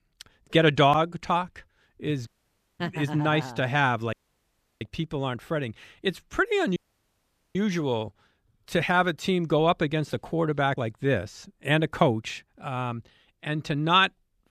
get a dog talk. Is is nice to have like people aren't fretting. It's pretty unusual to have a team go up against a quarterback like this and a coach, um, and to not